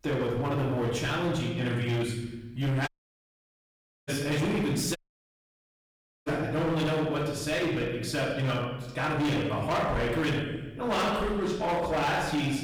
there with one of the more challenging interviews you had because as you even said, afterwards, I don't really know what to say, but except, you know, it's gotta be a, a heartbreaker. And, you know, Lon Kruger's all class. He's